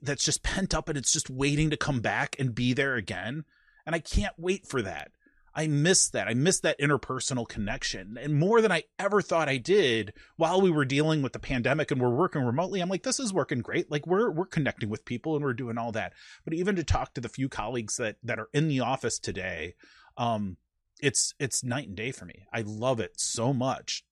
that's just pent up and it's just waiting to come back and be there again and i can't wait for that I miss that. I miss that interpersonal connection, and more than I ever thought I did. While we were dealing with the pandemic and we're working remotely, I'm like, this is working great. Like we're we're connecting with people and we're doing all that. But even to talk to the few colleagues that that are in the office today, um, it's it's night and day for me. I love it so much